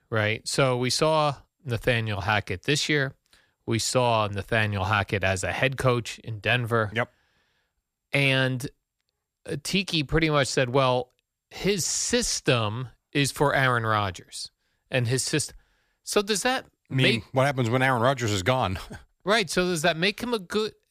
right? So, we saw Nathaniel Hackett this year. We saw Nathaniel Hackett as a head coach in Denver. Yep. And uh, Tiki pretty much said, well, his system is for Aaron Rodgers. And his system, so does that... I mean make, what happens when Aaron Rodgers is gone? right. So does that make him a good